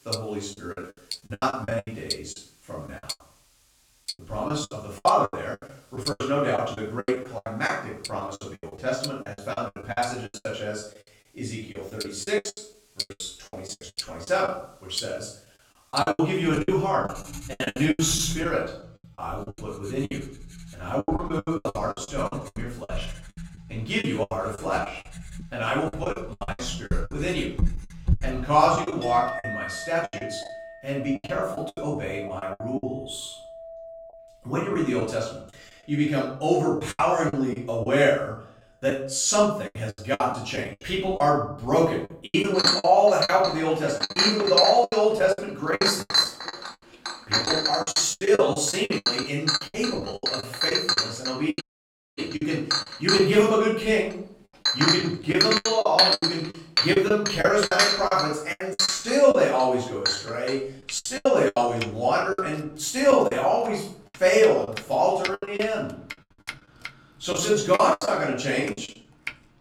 the Holy Spirit not many days from now. The promise of the Father there refers, no doubt, to the great climactic promise of the Old Testament, as found in passages such as Ezekiel 36, verse 26 to 27. Which says, I will give you a new heart and a new spirit I will put within you, and I will remove the heart of stone from your flesh and give you a heart of flesh, and I will put my spirit within you, and cause you to walk in my statutes and be careful to obey my rules. When you read the Old Testament, you become overpoweringly aware that something has got to change. People are broken. Even with all the help of the Old Testament, even with all the Old Testament graces, people are still seemingly incapable of faithfulness and obedience. You can you can give them a good king, you can give them the law, you can give them charismatic prophets and still they always go astray. Still they always wander and still they always fail and falter in the end. So since God's not going to change,